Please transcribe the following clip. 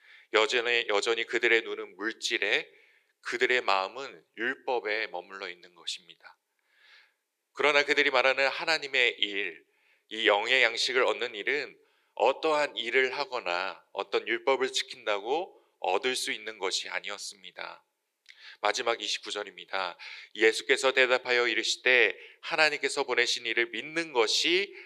여전히 여전히 그들의 눈은 물질에, 그들의 마음은 율법에 머물러 있는 것입니다. 그러나 그들이 말하는 하나님의 일, 이 영의 양식을 얻는 일은 어떠한 일을 하거나 어떤 율법을 지킨다고 얻을 수 있는 것이 아니었습니다. 마지막 29절입니다. 예수께서 대답하여 이르시되 하나님께서 보내신 이를 믿는 것이